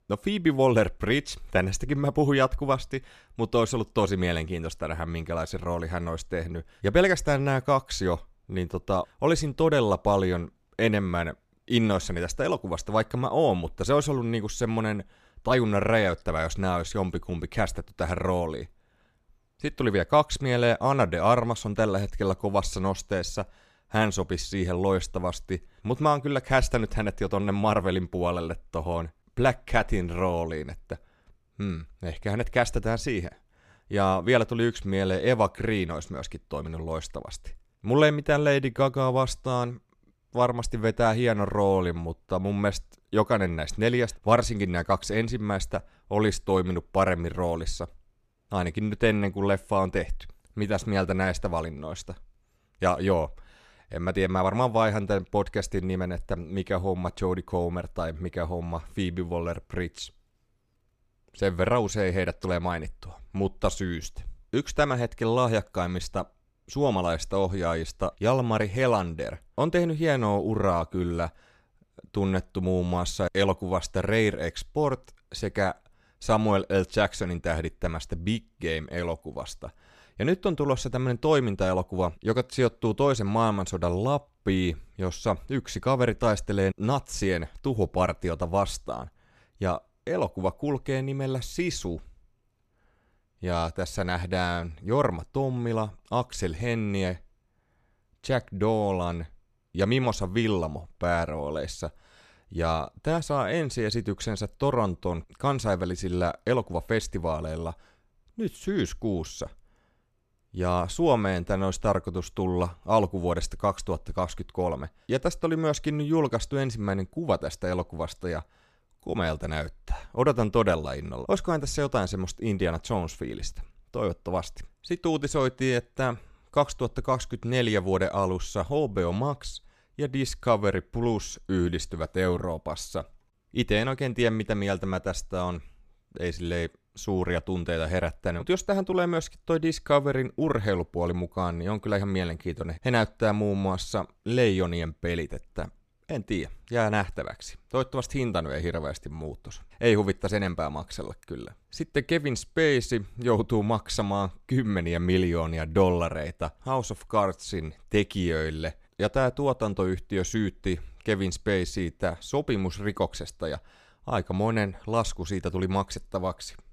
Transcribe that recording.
No Phoebe Waller-Bridge, tänästäkin mä puhun jatkuvasti, mutta olisi ollut tosi mielenkiintoista nähdä, minkälaisen rooli hän olisi tehnyt. Ja pelkästään nämä kaksi jo, niin tota, olisin todella paljon enemmän innoissani tästä elokuvasta, vaikka mä oon, mutta se olisi ollut niinku semmonen tajunnan räjäyttävä, jos nämä olisi jompikumpi kästetty tähän rooliin. Sitten tuli vielä kaksi mieleen. Anna de Armas on tällä hetkellä kovassa nosteessa. Hän sopisi siihen loistavasti. Mutta mä oon kyllä kästänyt hänet jo tonne Marvelin puolelle tohon Black Catin rooliin. Että hmm, ehkä hänet kästetään siihen. Ja vielä tuli yksi mieleen. Eva Green olisi myöskin toiminut loistavasti. Mulle ei mitään Lady Gagaa vastaan. Varmasti vetää hienon roolin, mutta mun mielestä jokainen näistä neljästä, varsinkin nämä kaksi ensimmäistä, olisi toiminut paremmin roolissa. Ainakin nyt ennen kuin leffa on tehty. Mitäs mieltä näistä valinnoista? Ja joo, en mä tiedä, mä varmaan vaihdan tämän podcastin nimen, että mikä homma Jody Comer tai mikä homma Phoebe Waller-Bridge. Sen verran usein heidät tulee mainittua, mutta syystä. Yksi tämän hetken lahjakkaimmista suomalaista ohjaajista, Jalmari Helander, on tehnyt hienoa uraa kyllä. Tunnettu muun muassa elokuvasta Rare Export sekä Samuel L. Jacksonin tähdittämästä Big Game-elokuvasta. Ja nyt on tulossa tämmöinen toiminta-elokuva, joka sijoittuu toisen maailmansodan Lappiin, jossa yksi kaveri taistelee natsien tuhopartiota vastaan. Ja elokuva kulkee nimellä Sisu. Ja tässä nähdään Jorma Tommila, Aksel Hennie, Jack Dolan ja Mimosa Villamo päärooleissa. Ja tämä saa ensi esityksensä Toronton kansainvälisillä elokuvafestivaaleilla nyt syyskuussa. Ja Suomeen tänne olisi tarkoitus tulla alkuvuodesta 2023. Ja tästä oli myöskin julkaistu ensimmäinen kuva tästä elokuvasta ja kumeelta näyttää. Odotan todella innolla. Olisikohan tässä jotain semmoista Indiana Jones-fiilistä? Toivottavasti. Sitten uutisoitiin, että 2024 vuoden alussa HBO Max ja Discovery Plus yhdistyvät Euroopassa. Itse en oikein tiedä, mitä mieltä mä tästä on. Ei sille suuria tunteita herättänyt. Mutta jos tähän tulee myöskin toi Discoverin urheilupuoli mukaan, niin on kyllä ihan mielenkiintoinen. He näyttää muun muassa leijonien pelit, että en tiedä, jää nähtäväksi. Toivottavasti hinta ei hirveästi muutos. Ei huvittas enempää maksella kyllä. Sitten Kevin Spacey joutuu maksamaan kymmeniä miljoonia dollareita House of Cardsin tekijöille ja tämä tuotantoyhtiö syytti Kevin Spaceyitä sopimusrikoksesta ja aikamoinen lasku siitä tuli maksettavaksi.